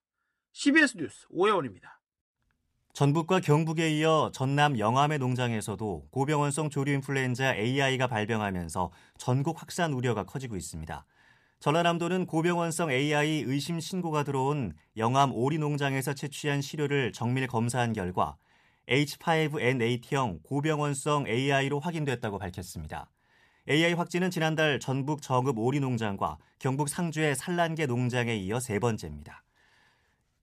CBS 뉴스 오해원입니다. 전북과 경북에 이어 전남 영암의 농장에서도 고병원성 조류인플루엔자 AI가 발병하면서 전국 확산 우려가 커지고 있습니다. 전라남도는 고병원성 AI 의심 신고가 들어온 영암 오리농장에서 채취한 시료를 정밀 검사한 결과 H5N8형 고병원성 AI로 확인됐다고 밝혔습니다. AI 확진은 지난달 전북 정읍 오리 농장과 경북 상주의 산란계 농장에 이어 세 번째입니다.